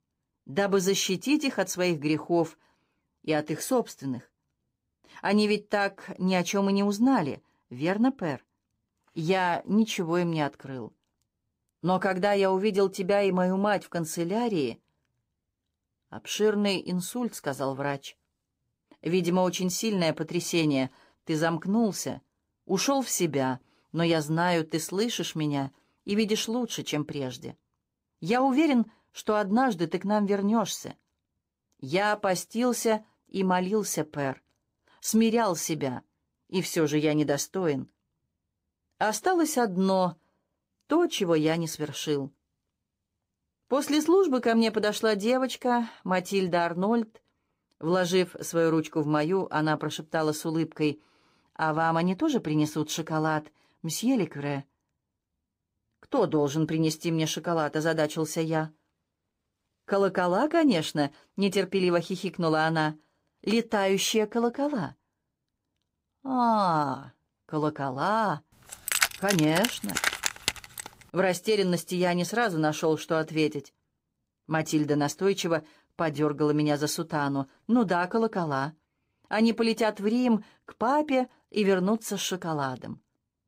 дабы защитить их от своих грехов и от их собственных. Они ведь так ни о чем и не узнали — Верно, Пер. Я ничего им не открыл. Но когда я увидел тебя и мою мать в канцелярии. Обширный инсульт, сказал врач. Видимо, очень сильное потрясение. Ты замкнулся, ушел в себя, но я знаю, ты слышишь меня и видишь лучше, чем прежде. Я уверен, что однажды ты к нам вернешься. Я постился и молился, Пер. Смирял себя и все же я недостоин. Осталось одно — то, чего я не свершил. После службы ко мне подошла девочка, Матильда Арнольд. Вложив свою ручку в мою, она прошептала с улыбкой, «А вам они тоже принесут шоколад, мсье Ликвре?» «Кто должен принести мне шоколад?» — озадачился я. «Колокола, конечно!» — нетерпеливо хихикнула она. «Летающие колокола!» А-а! Колокола! Конечно! В растерянности я не сразу нашел что ответить. Матильда настойчиво подергала меня за сутану. Ну да, колокола! Они полетят в Рим к папе и вернутся с шоколадом.